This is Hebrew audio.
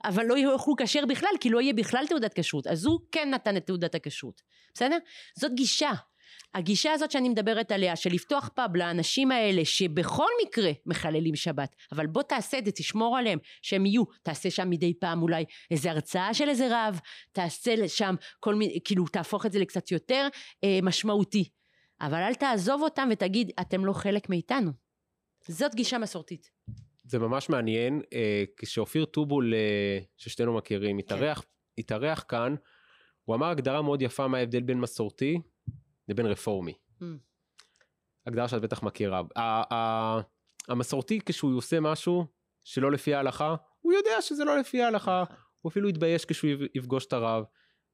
אבל לא יוכלו כשר בכלל כי לא יהיה בכלל תעודת כשרות אז הוא כן נתן את תעודת הכשרות בסדר? זאת גישה הגישה הזאת שאני מדברת עליה של לפתוח פאב לאנשים האלה שבכל מקרה מחללים שבת אבל בוא תעשה את זה תשמור עליהם שהם יהיו תעשה שם מדי פעם אולי איזה הרצאה של איזה רב תעשה שם כל מיני כאילו תהפוך את זה לקצת יותר אה, משמעותי אבל אל תעזוב אותם ותגיד אתם לא חלק מאיתנו זאת גישה מסורתית זה ממש מעניין, כשאופיר טובול, ששתינו מכירים, התארח, yeah. התארח כאן, הוא אמר הגדרה מאוד יפה מה ההבדל בין מסורתי לבין רפורמי. Hmm. הגדרה שאת בטח מכירה. Hmm. המסורתי, כשהוא עושה משהו שלא לפי ההלכה, הוא יודע שזה לא לפי ההלכה, okay. הוא אפילו יתבייש כשהוא יפגוש את הרב.